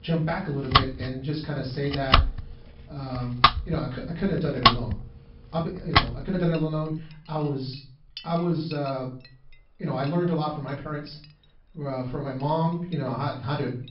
jump back a little bit and just kind of say that, um, you know, I, cu- I couldn't have done it alone. I, you know, I couldn't have done it alone. I was, I was uh, you know, I learned a lot from my parents, uh, from my mom, you know, how, how to,